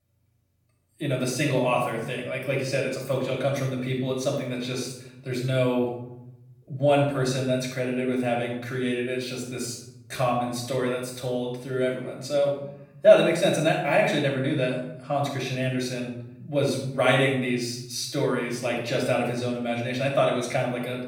you know, the single author thing. Like, like you said, it's a folktale, it comes from the people. It's something that's just, there's no one person that's credited with having created it. It's just this common story that's told through everyone. So, yeah that makes sense and i actually never knew that hans christian andersen was writing these stories like just out of his own imagination i thought it was kind of like a,